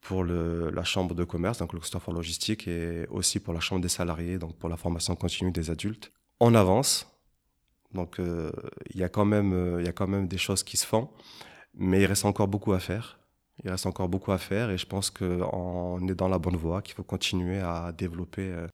pour le, la chambre de commerce, donc le store for logistique, et aussi pour la chambre des salariés, donc pour la formation continue des adultes. On avance. Donc, il euh, y, euh, y a quand même des choses qui se font. Mais il reste encore beaucoup à faire. Il reste encore beaucoup à faire. Et je pense qu'on est dans la bonne voie, qu'il faut continuer à développer